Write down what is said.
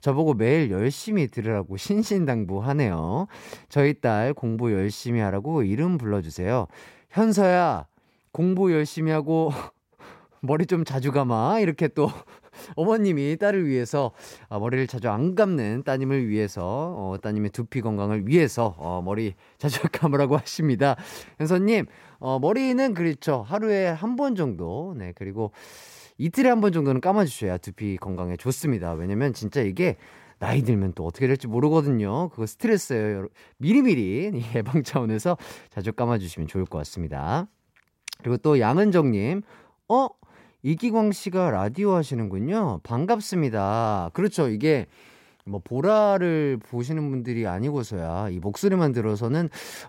저보고 매일 열심히 들으라고 신신당부하네요. 저희 딸 공부 열심히 하라고 이름 불러주세요. 현서야, 공부 열심히 하고 머리 좀 자주 감아. 이렇게 또. 어머님이 딸을 위해서 머리를 자주 안 감는 따님을 위해서 어, 따님의 두피 건강을 위해서 어, 머리 자주 감으라고 하십니다 형선님 어, 머리는 그렇죠 하루에 한번 정도 네 그리고 이틀에 한번 정도는 감아주셔야 두피 건강에 좋습니다 왜냐면 진짜 이게 나이 들면 또 어떻게 될지 모르거든요 그거 스트레스예요 여러, 미리미리 예방 차원에서 자주 감아주시면 좋을 것 같습니다 그리고 또 양은정님 어? 이기광 씨가 라디오 하시는군요. 반갑습니다. 그렇죠. 이게 뭐 보라를 보시는 분들이 아니고서야 이 목소리만 들어서는